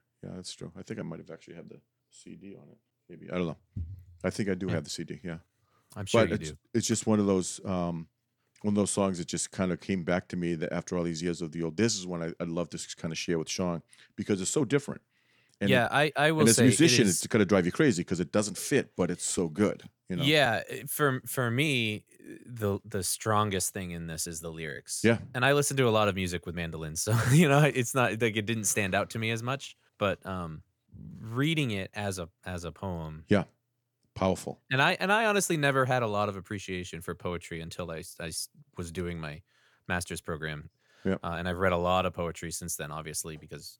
Yeah, that's true. I think I might have actually had the C D on it. Maybe. I don't know. I think I do yeah. have the C D, yeah. I'm sure but you it's, do. It's just one of those um, one of those songs that just kind of came back to me that after all these years of the old. This is one I'd love to kind of share with Sean because it's so different. And Yeah, it, I, I was a musician. It is. It's to kind of drive you crazy because it doesn't fit, but it's so good. You know. Yeah, for for me, the the strongest thing in this is the lyrics. Yeah, and I listen to a lot of music with mandolins, so you know it's not like it didn't stand out to me as much. But um reading it as a as a poem. Yeah powerful and I and I honestly never had a lot of appreciation for poetry until I, I was doing my master's program yep. uh, and I've read a lot of poetry since then obviously because